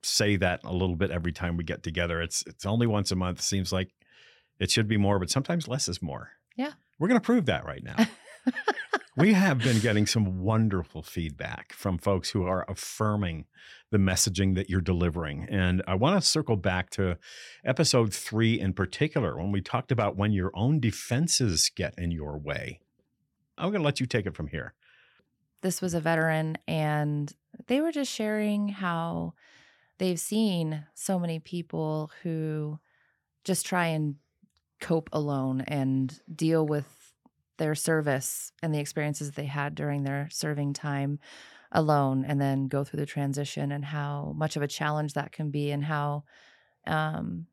say that a little bit every time we get together. It's It's only once a month, seems like. It should be more, but sometimes less is more. Yeah. We're going to prove that right now. we have been getting some wonderful feedback from folks who are affirming the messaging that you're delivering. And I want to circle back to episode three in particular, when we talked about when your own defenses get in your way. I'm going to let you take it from here. This was a veteran, and they were just sharing how they've seen so many people who just try and Cope alone and deal with their service and the experiences that they had during their serving time alone, and then go through the transition and how much of a challenge that can be, and how, um,